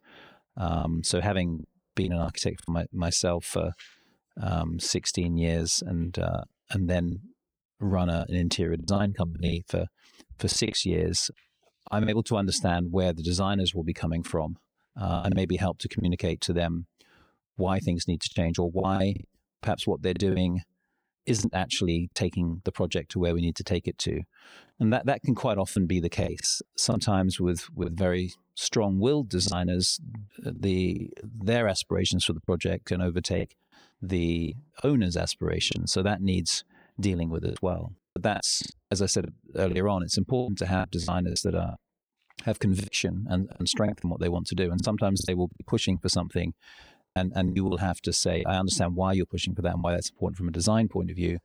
Um, so having been an architect for my, myself for um, 16 years, and uh, and then runner, an interior design company for, for six years, i'm able to understand where the designers will be coming from uh, and maybe help to communicate to them why things need to change or why perhaps what they're doing isn't actually taking the project to where we need to take it to. and that, that can quite often be the case. sometimes with, with very strong-willed designers, the their aspirations for the project can overtake the owner's aspirations. so that needs dealing with as well. But that's as I said earlier on, it's important to have designers that are have conviction and, and strength in what they want to do. And sometimes they will be pushing for something and and you will have to say, I understand why you're pushing for that and why that's important from a design point of view,